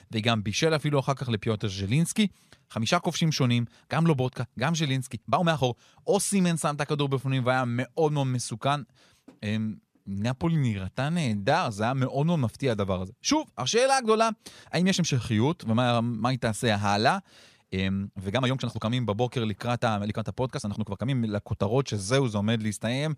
וגם בישל אפילו אחר כך לפיוטר ז'לינסקי, חמישה כובשים שונים, גם לובודקה, גם ז'לינסקי, באו מאחור, או סימן שם את הכדור בפנים והיה מאוד מאוד מסוכן, אה, נפולי נראתה נהדר, זה היה מאוד מאוד מפתיע הדבר הזה. שוב, השאלה הגדולה, האם יש המשכיות ומה היא תעשה הלאה? וגם היום כשאנחנו קמים בבוקר לקראת, ה, לקראת הפודקאסט, אנחנו כבר קמים לכותרות שזהו, זה עומד להסתיים.